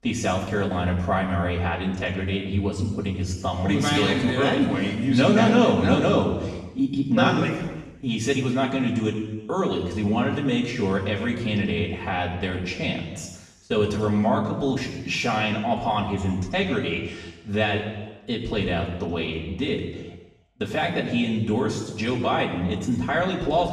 the South Carolina primary had integrity, and he wasn't putting his thumb but on he the scale too it early. Anyway, no no, no, no, no, no, no. not, not Lee. he said he was not going to do it. Early because he wanted to make sure every candidate had their chance. So it's a remarkable shine upon his integrity that it played out the way it did. The fact that he endorsed Joe Biden, it's entirely